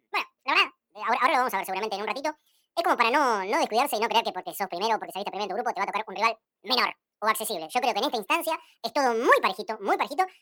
bueno, la verdad, ahora, ahora lo vamos a ver seguramente en un ratito. Es como para no, no descuidarse y no creer que porque sos primero o porque saliste primero en tu grupo, te va a tocar un rival menor o accesible. Yo creo que en esta instancia es todo muy parejito, muy parejito,